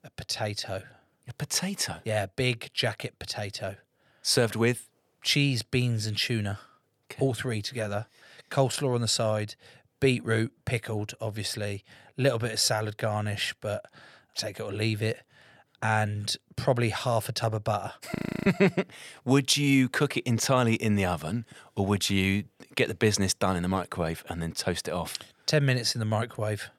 a potato. A potato. Yeah, big jacket potato. Served with? Cheese, beans and tuna. Okay. All three together. Coleslaw on the side, beetroot, pickled, obviously, little bit of salad garnish, but take it or leave it. And probably half a tub of butter. would you cook it entirely in the oven or would you get the business done in the microwave and then toast it off? Ten minutes in the microwave,